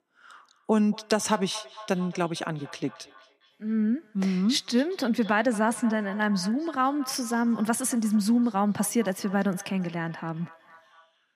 und das habe ich dann, glaube ich, angeklickt. Mhm. Stimmt, und wir beide saßen dann in einem Zoom-Raum zusammen. Und was ist in diesem Zoom-Raum passiert, als wir beide uns kennengelernt haben?